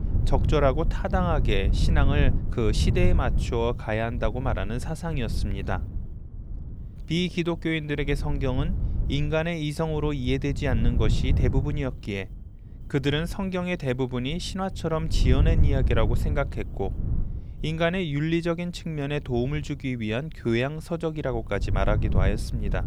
적절하고 타당하게 신앙을 그 시대에 맞추어 가야 한다고 말하는 사상이었습니다. 비기독교인들에게 성경은 인간의 이성으로 이해되지 않는 것이 대부분이었기에 그들은 성경의 대부분이 신화처럼 지어낸 이야기라고 생각했고, 인간의 윤리적인 측면에 도움을 주기 위한 교양서적이라고까지 말하기도 하였습니다.